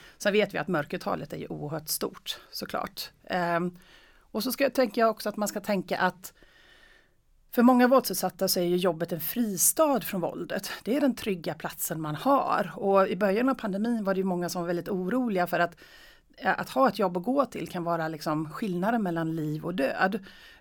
Sen vet vi att mörkertalet är ju oerhört stort såklart. Eh, och så ska, tänker jag också att man ska tänka att för många våldsutsatta så är ju jobbet en fristad från våldet. Det är den trygga platsen man har och i början av pandemin var det ju många som var väldigt oroliga för att att ha ett jobb att gå till kan vara liksom skillnaden mellan liv och död.